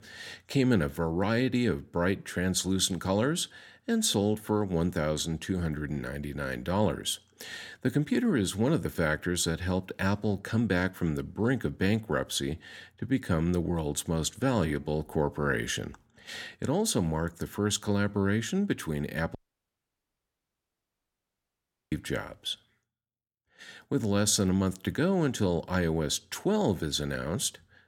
came in a variety of bright, translucent colors, and sold for $1,299. The computer is one of the factors that helped Apple come back from the brink of bankruptcy to become the world's most valuable corporation it also marked the first collaboration between apple steve jobs with less than a month to go until ios 12 is announced